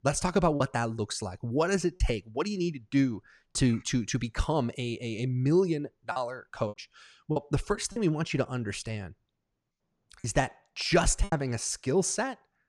let's talk about what that looks like what does it take what do you need to do to to, to become a, a million dollar coach well the first thing we want you to understand is that just having a skill set